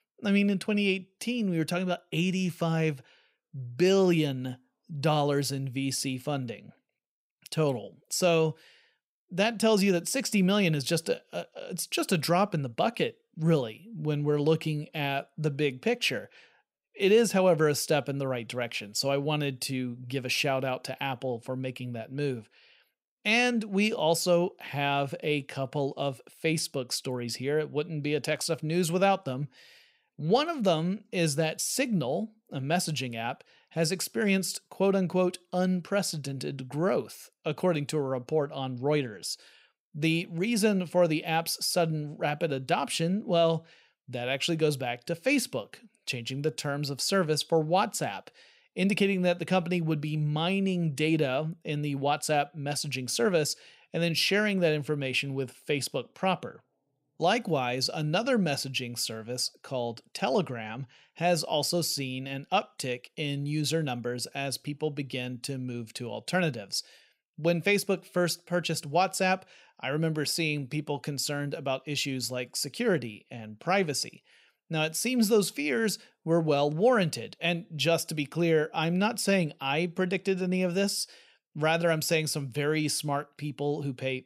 I mean in 2018 we were talking about 85 billion dollars in vc funding total so that tells you that 60 million is just a, a it's just a drop in the bucket really when we're looking at the big picture it is however a step in the right direction so i wanted to give a shout out to apple for making that move and we also have a couple of facebook stories here it wouldn't be a tech stuff news without them one of them is that Signal, a messaging app, has experienced quote unquote unprecedented growth, according to a report on Reuters. The reason for the app's sudden rapid adoption well, that actually goes back to Facebook changing the terms of service for WhatsApp, indicating that the company would be mining data in the WhatsApp messaging service and then sharing that information with Facebook proper. Likewise, another messaging service called Telegram has also seen an uptick in user numbers as people begin to move to alternatives. When Facebook first purchased WhatsApp, I remember seeing people concerned about issues like security and privacy. Now, it seems those fears were well warranted. And just to be clear, I'm not saying I predicted any of this. Rather, I'm saying some very smart people who pay